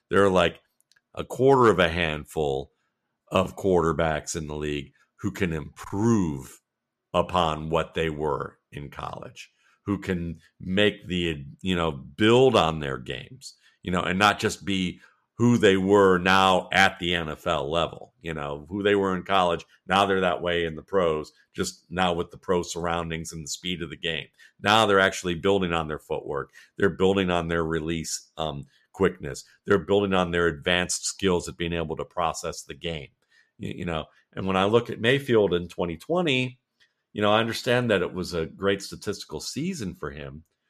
they're like a quarter of a handful of quarterbacks in the league who can improve upon what they were in college, who can make the, you know, build on their games, you know, and not just be. Who they were now at the NFL level, you know, who they were in college. Now they're that way in the pros, just now with the pro surroundings and the speed of the game. Now they're actually building on their footwork. They're building on their release um, quickness. They're building on their advanced skills at being able to process the game, you, you know. And when I look at Mayfield in 2020, you know, I understand that it was a great statistical season for him.